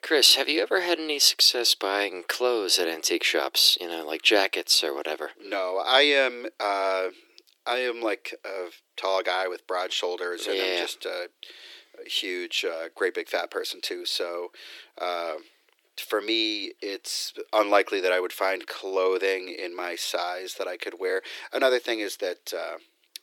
chris have you ever had any success buying clothes at antique shops you know like jackets or whatever no i am uh, i am like a tall guy with broad shoulders and yeah. i'm just uh, Huge, uh, great big fat person, too. So, uh, for me, it's unlikely that I would find clothing in my size that I could wear. Another thing is that uh,